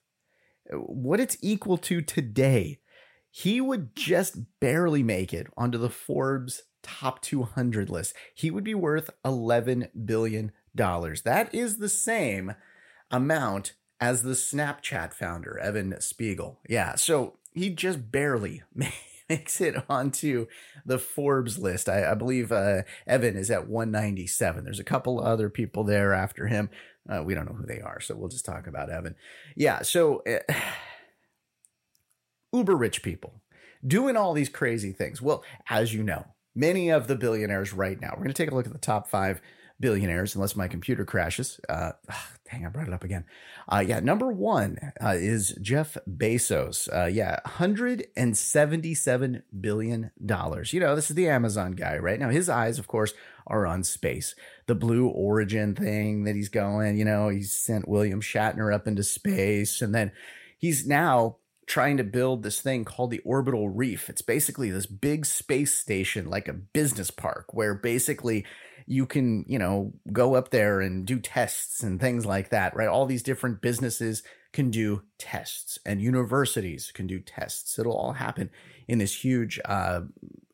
what it's equal to today. He would just barely make it onto the Forbes top 200 list. He would be worth 11 billion dollars. That is the same amount as the Snapchat founder, Evan Spiegel. Yeah, so he just barely makes it onto the Forbes list. I, I believe uh, Evan is at 197. There's a couple other people there after him. Uh, we don't know who they are, so we'll just talk about Evan. Yeah, so. Uh, Uber rich people, doing all these crazy things. Well, as you know, many of the billionaires right now. We're going to take a look at the top five billionaires, unless my computer crashes. Uh, dang, I brought it up again. Uh, yeah, number one uh, is Jeff Bezos. Uh, yeah, hundred and seventy-seven billion dollars. You know, this is the Amazon guy right now. His eyes, of course, are on space. The Blue Origin thing that he's going. You know, he sent William Shatner up into space, and then he's now. Trying to build this thing called the orbital reef. It's basically this big space station, like a business park, where basically you can, you know, go up there and do tests and things like that. Right? All these different businesses can do tests, and universities can do tests. It'll all happen in this huge